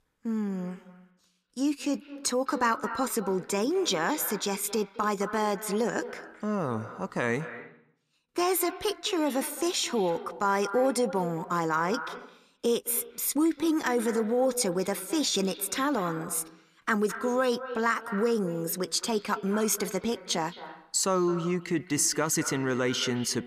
Hmm You could talk about the possible danger suggested by the bird's look. Oh, okay. There's a picture of a fish hawk by Audubon, I like. It's swooping over the water with a fish in its talons, and with great black wings which take up most of the picture. So you could discuss it in relation to